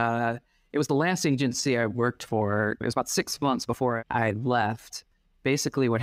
it was the last agency i worked for it was about six months before i left basically what